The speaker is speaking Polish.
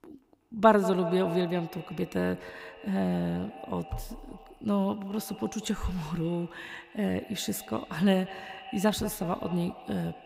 bardzo lubię, uwielbiam tą kobietę. E, od no, po prostu poczucie humoru e, i wszystko, ale i zawsze dostawałam od niej e,